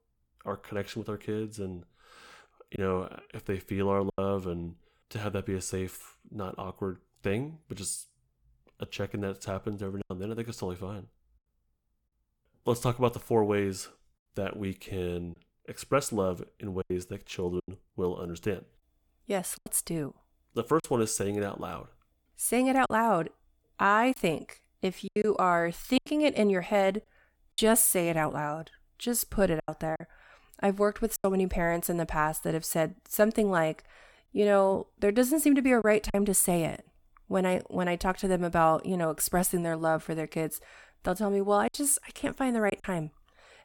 our connection with our kids and, you know, if they feel our love and to have that be a safe, not awkward thing, but just a check in that happens every now and then. I think it's totally fine. Let's talk about the four ways that we can express love in ways that children will understand. Yes, let's do. The first one is saying it out loud. Saying it out loud, I think if you are thinking it in your head just say it out loud just put it out there i've worked with so many parents in the past that have said something like you know there doesn't seem to be a right time to say it when i when i talk to them about you know expressing their love for their kids they'll tell me well i just i can't find the right time